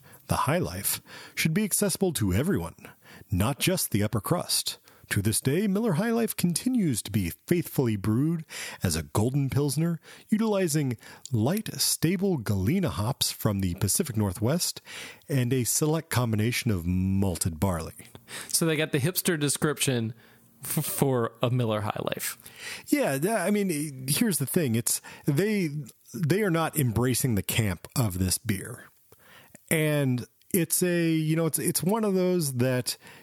the high life, should be accessible to everyone, not just the upper crust. To this day, Miller High Life continues to be faithfully brewed as a golden pilsner, utilizing light, stable Galena hops from the Pacific Northwest, and a select combination of malted barley. So they got the hipster description f- for a Miller High Life. Yeah, I mean, here's the thing: it's they they are not embracing the camp of this beer, and it's a you know, it's it's one of those that.